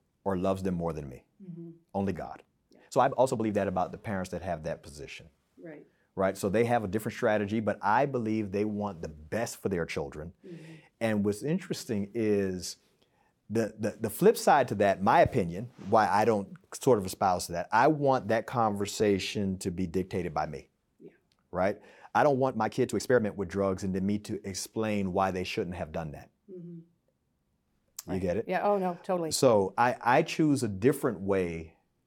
or loves them more than me. Mm-hmm. Only God. Yeah. So I also believe that about the parents that have that position, right? Right. So they have a different strategy, but I believe they want the best for their children. Mm-hmm. And what's interesting is the, the, the flip side to that, my opinion, why I don't sort of espouse to that. I want that conversation to be dictated by me. Yeah. Right. I don't want my kid to experiment with drugs and then me to explain why they shouldn't have done that. Mm-hmm. Right. You get it? Yeah. Oh, no, totally. So I, I choose a different way